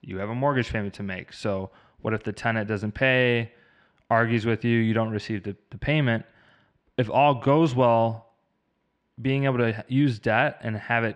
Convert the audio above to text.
you have a mortgage payment to make so what if the tenant doesn't pay argues with you you don't receive the, the payment if all goes well being able to use debt and have